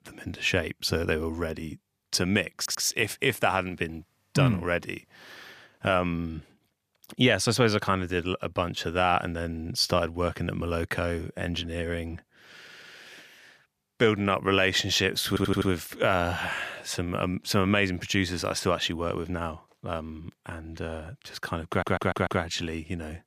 them into shape so they were ready to mix if if that hadn't been done mm. already um yeah so i suppose i kind of did a bunch of that and then started working at maloko engineering building up relationships with uh some um, some amazing producers that i still actually work with now um, and uh, just kind of gradually you know